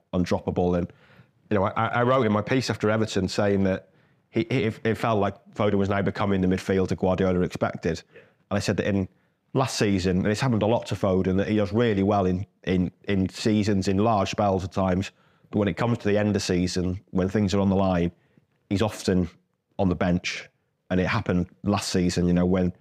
undroppable? And, you know, I, I wrote in my piece after Everton saying that he, he, it felt like Foden was now becoming the midfielder Guardiola expected. Yeah. And I said that in last season, and it's happened a lot to Foden, that he does really well in, in, in seasons, in large spells at times. But when it comes to the end of season, when things are on the line, he's often on the bench. And it happened last season, you know, when